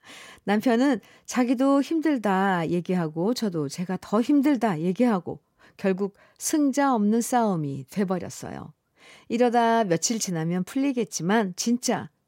남편은 자기도 힘들다 얘기하고 저도 제가 더 힘들다 얘기하고 결국 승자 없는 싸움이 돼버렸어요. 이러다 며칠 지나면 풀리겠지만 진짜